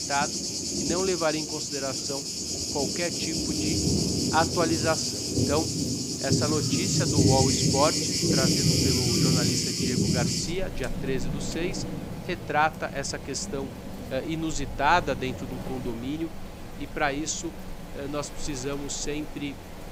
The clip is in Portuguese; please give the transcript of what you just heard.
E não levaria em consideração qualquer tipo de atualização. Então, essa notícia do Wall Esportes, trazido pelo jornalista Diego Garcia, dia 13 do 6, retrata essa questão eh, inusitada dentro de um condomínio. E para isso, eh, nós precisamos sempre